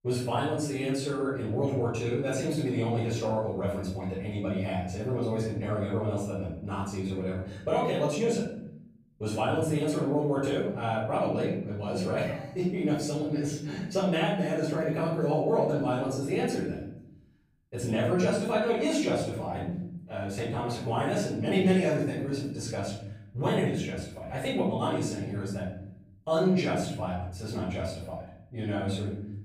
Was violence the answer in World War II? That seems to be the only historical reference point that anybody has. Everyone's always comparing everyone else to the Nazis or whatever. But okay, let's use it. Was violence the answer in World War II? Uh, probably it was, right? you know, if someone is some madman is trying to conquer the whole world, then violence is the answer to that. It's never justified. No, it is justified. Uh, St. Thomas Aquinas and many, many other thinkers have discussed when it is justified. I think what Melanie is saying here is that unjust violence is not justified. You know, sort of